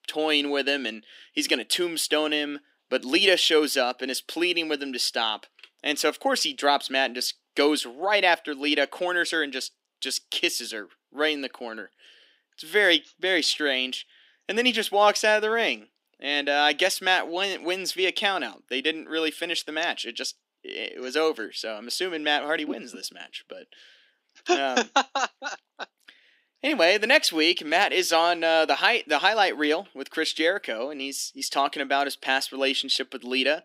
toying with him, and he's gonna tombstone him. But Lita shows up and is pleading with him to stop, and so of course he drops Matt and just goes right after Lita, corners her and just just kisses her right in the corner. It's very very strange, and then he just walks out of the ring, and uh, I guess Matt win- wins via countout. They didn't really finish the match; it just it was over. So I'm assuming Matt Hardy wins this match, but. Um... Anyway, the next week, Matt is on uh, the, hi- the highlight reel with Chris Jericho, and he's he's talking about his past relationship with Lita,